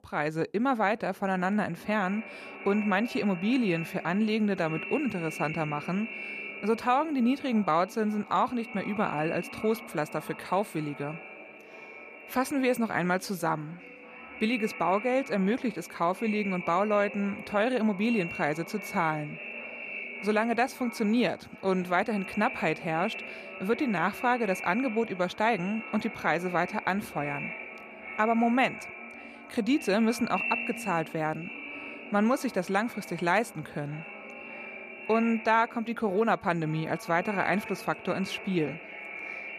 immer weiter voneinander entfernen und manche Immobilien für Anlegende damit uninteressanter machen, so taugen die niedrigen Bauzinsen auch nicht mehr überall als Trostpflaster für Kaufwillige. Fassen wir es noch einmal zusammen. Billiges Baugeld ermöglicht es Kaufwilligen und Bauleuten, teure Immobilienpreise zu zahlen. Solange das funktioniert und weiterhin Knappheit herrscht, wird die Nachfrage das Angebot übersteigen und die Preise weiter anfeuern. Aber Moment, Kredite müssen auch abgezahlt werden. Man muss sich das langfristig leisten können. Und da kommt die Corona-Pandemie als weiterer Einflussfaktor ins Spiel.